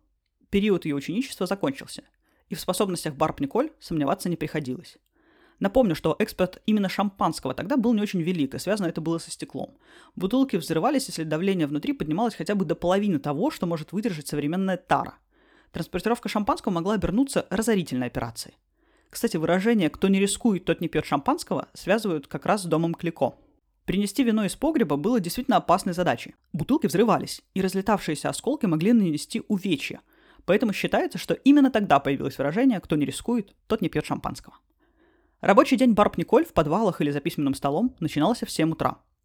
Период ее ученичества закончился, и в способностях Барб Николь сомневаться не приходилось. Напомню, что экспорт именно шампанского тогда был не очень велик, и связано это было со стеклом. Бутылки взрывались, если давление внутри поднималось хотя бы до половины того, что может выдержать современная тара, транспортировка шампанского могла обернуться разорительной операцией. Кстати, выражение «кто не рискует, тот не пьет шампанского» связывают как раз с домом Клико. Принести вино из погреба было действительно опасной задачей. Бутылки взрывались, и разлетавшиеся осколки могли нанести увечья. Поэтому считается, что именно тогда появилось выражение «кто не рискует, тот не пьет шампанского». Рабочий день Барб Николь в подвалах или за письменным столом начинался в 7 утра.